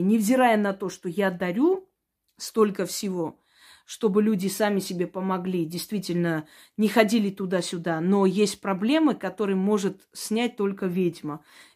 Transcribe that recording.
невзирая на то, что я дарю столько всего, чтобы люди сами себе помогли, действительно не ходили туда-сюда, но есть проблемы, которые может снять только ведьма.